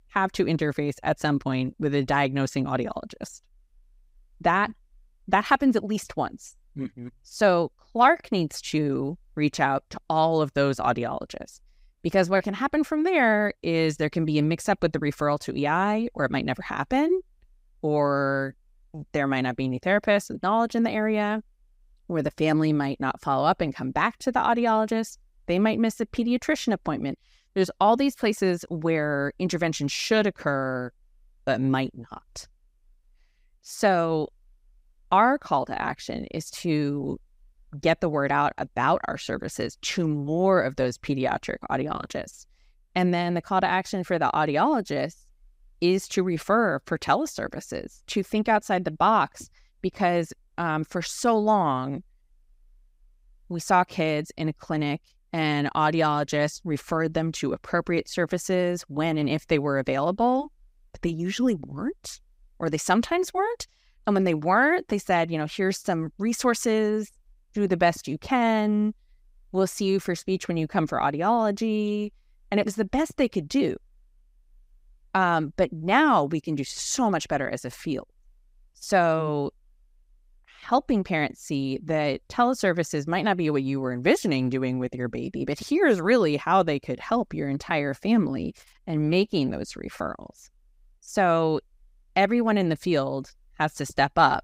have to interface at some point with a diagnosing audiologist. That that happens at least once. Mm-hmm. So Clark needs to reach out to all of those audiologists because what can happen from there is there can be a mix up with the referral to ei or it might never happen or there might not be any therapists with knowledge in the area where the family might not follow up and come back to the audiologist they might miss a pediatrician appointment there's all these places where intervention should occur but might not so our call to action is to Get the word out about our services to more of those pediatric audiologists. And then the call to action for the audiologists is to refer for teleservices, to think outside the box. Because um, for so long, we saw kids in a clinic and audiologists referred them to appropriate services when and if they were available. But they usually weren't, or they sometimes weren't. And when they weren't, they said, you know, here's some resources. Do the best you can. We'll see you for speech when you come for audiology. And it was the best they could do. Um, but now we can do so much better as a field. So, helping parents see that teleservices might not be what you were envisioning doing with your baby, but here's really how they could help your entire family and making those referrals. So, everyone in the field has to step up